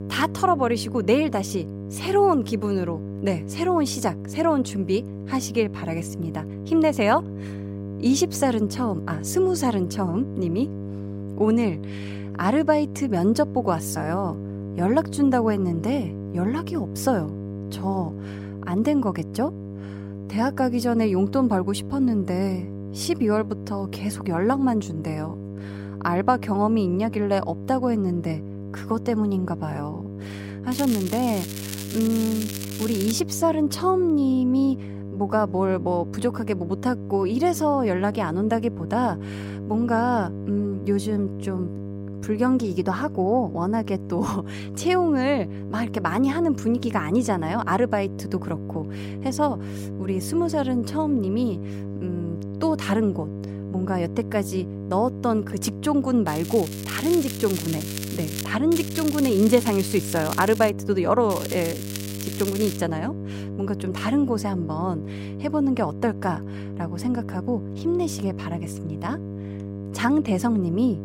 다 털어 버리시고 내일 다시 새로운 기분으로 네, 새로운 시작, 새로운 준비 하시길 바라겠습니다. 힘내세요. 20살은 처음. 아, 스무 살은 처음 님이 오늘 아르바이트 면접 보고 왔어요. 연락 준다고 했는데 연락이 없어요. 저안된 거겠죠? 대학 가기 전에 용돈 벌고 싶었는데 12월부터 계속 연락만 준대요. 알바 경험이 있냐길래 없다고 했는데 그것 때문인가 봐요 하셨는데 음~ 우리 (20살은) 처음 님이 뭐가 뭘뭐 부족하게 뭐못 탔고 이래서 연락이 안 온다기보다 뭔가 음~ 요즘 좀 불경기이기도 하고 워낙에 또 채용을 막 이렇게 많이 하는 분위기가 아니잖아요 아르바이트도 그렇고 해서 우리 (20살은) 처음 님이 음~ 또 다른 곳 뭔가 여태까지 넣었던 그 직종군 말고 다른 직종군에 네. 다른 직종군의 인재상일 수 있어요. 아르바이트도 여러 예, 직종군이 있잖아요. 뭔가 좀 다른 곳에 한번 해보는 게 어떨까라고 생각하고 힘내시길 바라겠습니다. 장대성님이